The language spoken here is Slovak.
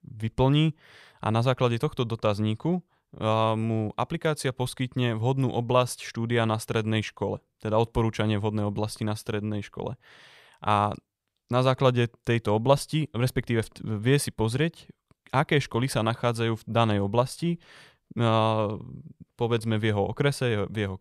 vyplní, a na základe tohto dotazníku mu aplikácia poskytne vhodnú oblasť štúdia na strednej škole. Teda odporúčanie vhodnej oblasti na strednej škole. A... Na základe tejto oblasti, respektíve vie si pozrieť, aké školy sa nachádzajú v danej oblasti, povedzme v jeho okrese, v jeho